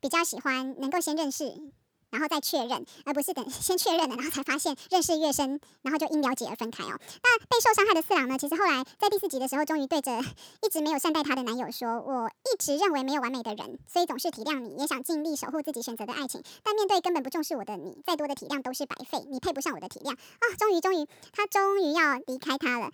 比较喜欢能够先认识，然后再确认，而不是等先确认了，然后才发现认识越深。然后就因了解而分开哦。那备受伤害的四郎呢？其实后来在第四集的时候，终于对着一直没有善待他的男友说：“我一直认为没有完美的人。”所以总是体谅你，也想尽力守护自己选择的爱情，但面对根本不重视我的你，再多的体谅都是白费。你配不上我的体谅哦。终于，终于，他终于要离开他